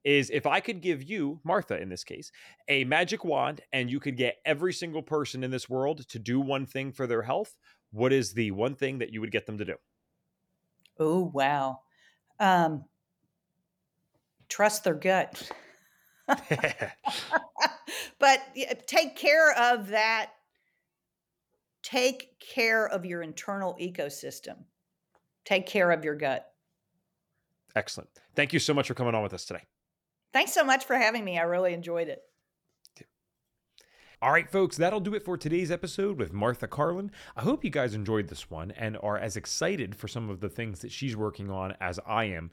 is if I could give you, Martha in this case, a magic wand, and you could get every single person in this world to do one thing for their health, what is the one thing that you would get them to do? Oh, wow. Um, trust their gut. but take care of that. Take care of your internal ecosystem. Take care of your gut. Excellent. Thank you so much for coming on with us today. Thanks so much for having me. I really enjoyed it. Yeah. All right, folks, that'll do it for today's episode with Martha Carlin. I hope you guys enjoyed this one and are as excited for some of the things that she's working on as I am.